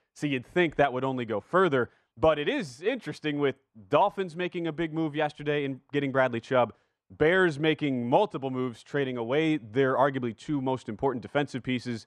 so you'd think that would only go further but it is interesting with dolphins making a big move yesterday and getting bradley chubb bears making multiple moves trading away their arguably two most important defensive pieces